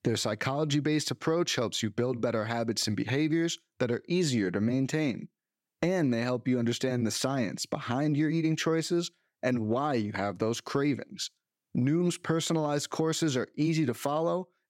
Their psychology based approach helps you build better habits and behaviors that are easier to maintain. And they help you understand the science behind your eating choices and why you have those cravings. Noom's personalized courses are easy to follow